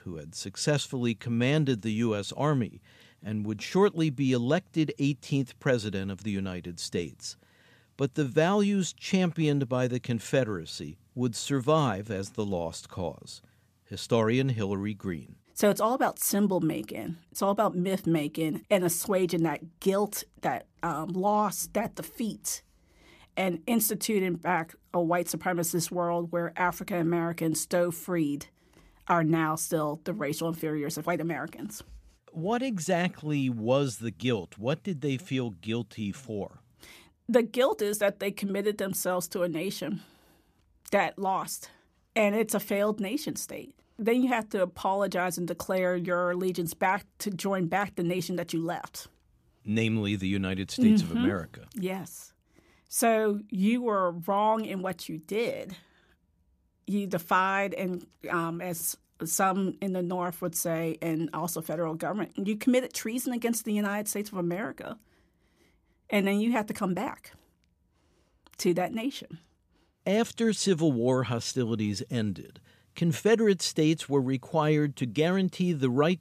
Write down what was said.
who had successfully commanded the U.S. Army and would shortly be elected 18th President of the United States. But the values championed by the Confederacy, would survive as the lost cause," historian Hillary Green. So it's all about symbol making. It's all about myth making and assuaging that guilt, that um, loss, that defeat, and instituting back a white supremacist world where African Americans, though freed, are now still the racial inferiors of white Americans. What exactly was the guilt? What did they feel guilty for? The guilt is that they committed themselves to a nation get lost and it's a failed nation state then you have to apologize and declare your allegiance back to join back the nation that you left namely the united states mm-hmm. of america yes so you were wrong in what you did you defied and um, as some in the north would say and also federal government and you committed treason against the united states of america and then you have to come back to that nation after civil war hostilities ended, Confederate states were required to guarantee the